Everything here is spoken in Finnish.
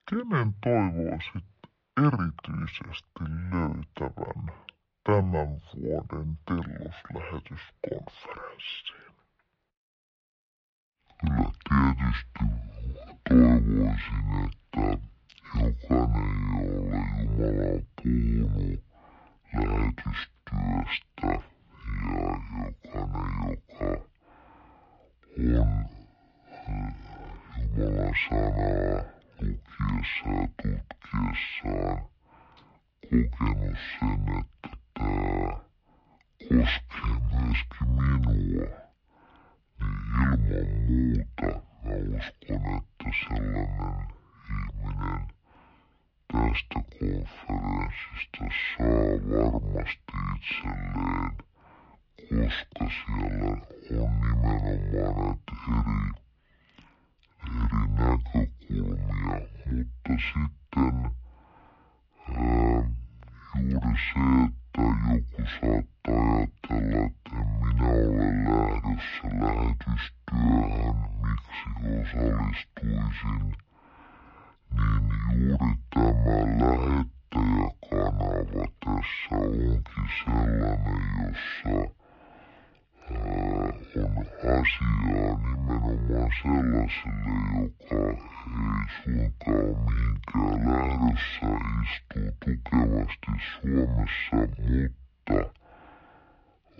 kenen toivoisit erityisesti löytävän tämän vuoden telluslähetyskonferenssiin? Kyllä tietysti toivoisin, että jokainen, jolle Jumala on puhunut lähetystyöstä ja jokainen, joka on Jumalan sanaa lukiessa ja tutkiessaan kokenut sen, että tämä koskee myöskin minua, niin ilman muuta mä uskon, että sellainen ihminen tästä konferenssista saa varmasti itselleen, koska siellä on nimenomaan näitä eri, eri näkökulmia. Mutta sitten juuri se, että joku saattaa ajatella, että en minä ole lähdössä lähetystyöhön, miksi osallistuisin, niin juuri tämä lähettäjäkanava tässä onkin sellainen, jossa on asiaa nimenomaan sellaiselle, joka ei suinkaan ole mihinkään lähdössä, istuu tukevasti Suomessa, mutta